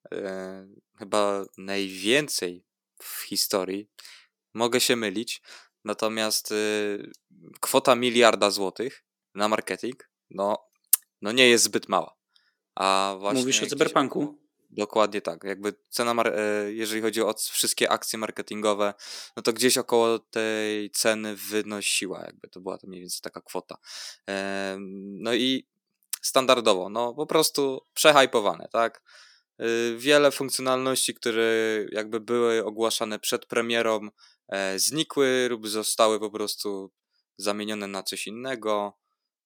chyba najwięcej w historii. Mogę się mylić, natomiast yy, kwota miliarda złotych na marketing, no, no nie jest zbyt mała. A właśnie Mówisz o, o cyberpunku. O... Dokładnie tak, jakby cena, mar- e, jeżeli chodzi o c- wszystkie akcje marketingowe, no to gdzieś około tej ceny wynosiła, jakby to była to mniej więcej taka kwota. E, no i standardowo, no po prostu przehypowane, tak? E, wiele funkcjonalności, które jakby były ogłaszane przed premierą, e, znikły lub zostały po prostu zamienione na coś innego.